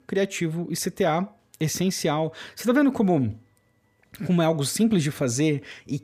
criativo e CTA, essencial. Você está vendo como, como é algo simples de fazer e